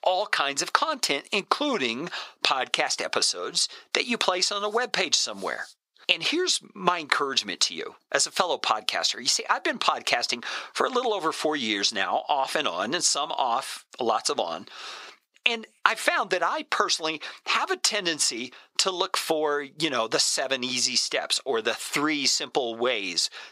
all kinds of content, including. Podcast episodes that you place on a webpage somewhere. And here's my encouragement to you as a fellow podcaster. You see, I've been podcasting for a little over four years now, off and on, and some off, lots of on. And I found that I personally have a tendency to look for, you know, the seven easy steps or the three simple ways